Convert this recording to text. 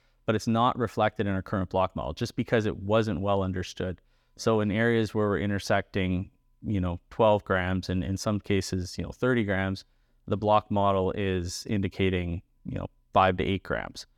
but it's not reflected in our current block model just because it wasn't well understood. So in areas where we're intersecting, you know, 12 grams, and in some cases, you know, 30 grams. The block model is indicating, you know, five to eight grams.